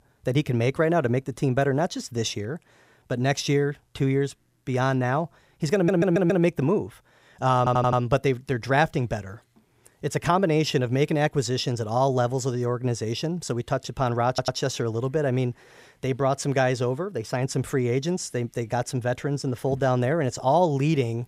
that he can make right now to make the team better, not just this year, but next year, two years beyond now, he's going to make the move. Um, but they're drafting better. It's a combination of making acquisitions at all levels of the organization. So, we touched upon Rochester a little bit. I mean, they brought some guys over, they signed some free agents, they, they got some veterans in the fold down there, and it's all leading